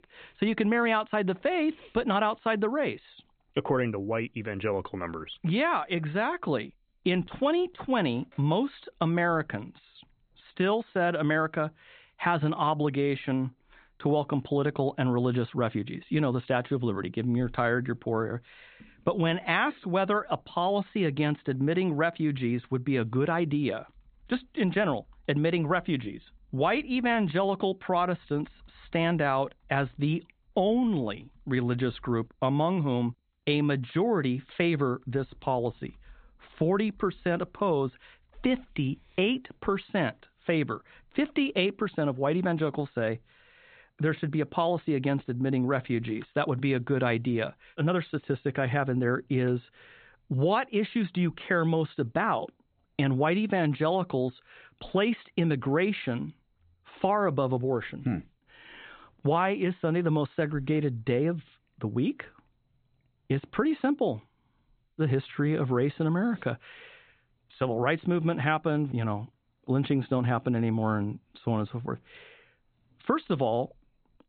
So you can marry outside the faith, but not outside the race. According to white evangelical members. Yeah, exactly. In 2020, most Americans still said America has an obligation to welcome political and religious refugees. You know, the Statue of Liberty, give them your tired, your poor... But when asked whether a policy against admitting refugees would be a good idea, just in general, admitting refugees, white evangelical Protestants stand out as the only religious group among whom a majority favor this policy. 40% oppose, 58% favor. 58% of white evangelicals say. There should be a policy against admitting refugees. That would be a good idea. Another statistic I have in there is what issues do you care most about and white evangelicals placed immigration far above abortion. Hmm. Why is Sunday the most segregated day of the week? It's pretty simple. The history of race in America. Civil rights movement happened, you know, lynchings don't happen anymore and so on and so forth. First of all,